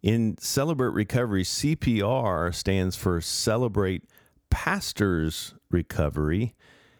In Celebrate Recovery, CPR stands for Celebrate Pastors Recovery.